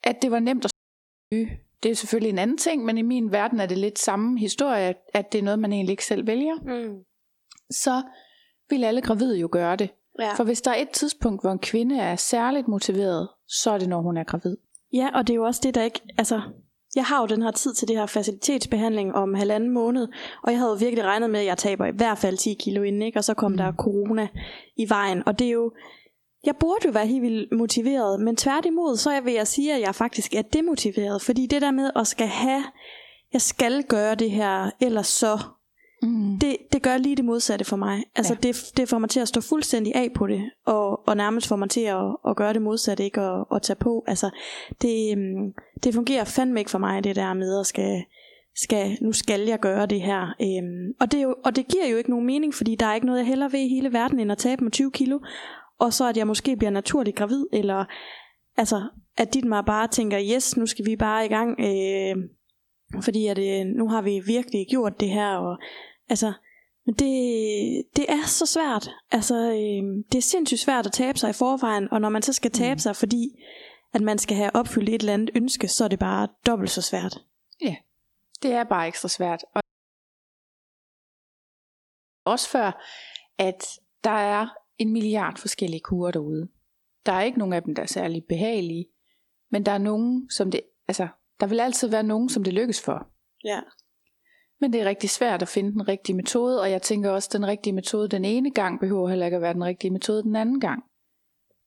at det var nemt at ryge, det er selvfølgelig en anden ting, men i min verden er det lidt samme historie at det er noget man egentlig ikke selv vælger. Mm. Så vil alle gravide jo gøre det. Ja. For hvis der er et tidspunkt hvor en kvinde er særligt motiveret, så er det når hun er gravid. Ja, og det er jo også det der ikke, altså jeg har jo den her tid til det her facilitetsbehandling om halvanden måned, og jeg havde virkelig regnet med, at jeg taber i hvert fald 10 kilo inden, og så kom der corona i vejen, og det er jo, jeg burde jo være helt vildt motiveret, men tværtimod, så vil jeg sige, at jeg faktisk er demotiveret, fordi det der med at skal have, at jeg skal gøre det her, ellers så, Mm-hmm. Det, det gør lige det modsatte for mig altså ja. det, det får mig til at stå fuldstændig af på det og, og nærmest får mig til at gøre det modsatte ikke og, og tage på altså det øhm, det fungerer fandme ikke for mig det der med at skal, skal, nu skal jeg gøre det her øhm, og, det, og det giver jo ikke nogen mening fordi der er ikke noget jeg hellere vil i hele verden end at tabe mig 20 kilo og så at jeg måske bliver naturligt gravid eller altså, at dit mig bare tænker yes nu skal vi bare i gang øh, fordi at øh, nu har vi virkelig gjort det her og Altså, men det, det er så svært. Altså, det er sindssygt svært at tabe sig i forvejen, og når man så skal tabe mm. sig, fordi at man skal have opfyldt et eller andet ønske, så er det bare dobbelt så svært. Ja, det er bare ekstra svært. Og os før, at der er en milliard forskellige kurer derude. Der er ikke nogen af dem, der er særlig behagelige, men der er nogen, som det, altså, der vil altid være nogen, som det lykkes for. Ja. Men det er rigtig svært at finde den rigtige metode, og jeg tænker også, at den rigtige metode den ene gang behøver heller ikke at være den rigtige metode den anden gang.